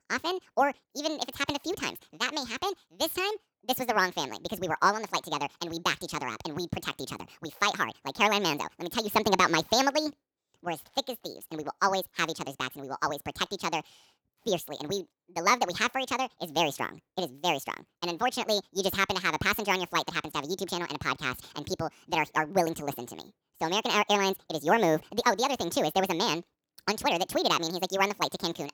often, or even if it's happened a few times, that may happen. This time, this was the wrong family because we were all on the flight together, and we backed each other up, and we protect each other. We fight hard, like Caroline Manzo. Let me tell you something about my family. We're as thick as thieves, and we will always have each other's backs, and we will always protect each other fiercely, and we the love that we have for each other is very strong it is very strong and unfortunately you just happen to have a passenger on your flight that happens to have a youtube channel and a podcast and people that are, are willing to listen to me so american airlines it is your move the oh the other thing too is there was a man on twitter that tweeted at me and he's like you were on the flight to cancun